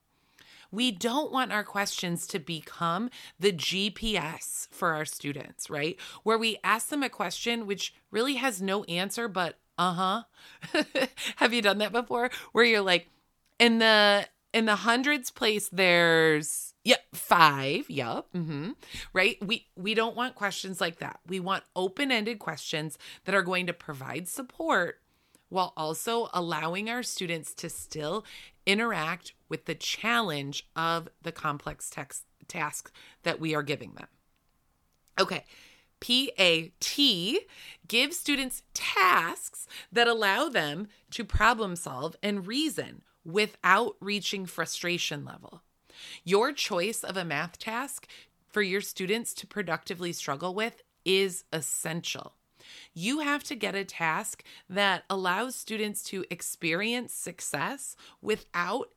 we don't want our questions to become the gps for our students right where we ask them a question which really has no answer but uh-huh have you done that before where you're like in the in the hundreds place there's yep yeah, five yep mm-hmm. right we we don't want questions like that we want open-ended questions that are going to provide support while also allowing our students to still interact with the challenge of the complex tex- tasks that we are giving them. Okay, P-A-T gives students tasks that allow them to problem solve and reason without reaching frustration level. Your choice of a math task for your students to productively struggle with is essential. You have to get a task that allows students to experience success without